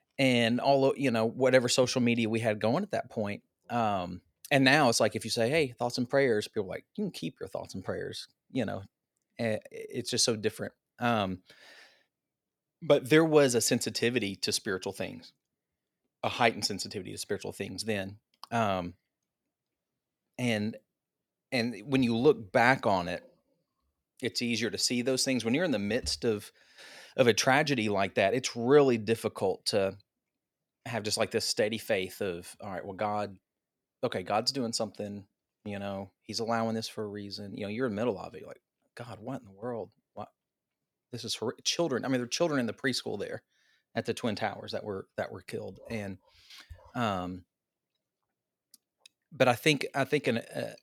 and all you know whatever social media we had going at that point um and now it's like if you say hey thoughts and prayers people are like you can keep your thoughts and prayers you know it's just so different um but there was a sensitivity to spiritual things a heightened sensitivity to spiritual things then um and and when you look back on it it's easier to see those things when you're in the midst of of a tragedy like that it's really difficult to have just like this steady faith of all right well god okay god's doing something you know he's allowing this for a reason you know you're in the middle of it you're like god what in the world what this is for children i mean there are children in the preschool there at the twin towers that were that were killed and um but i think i think an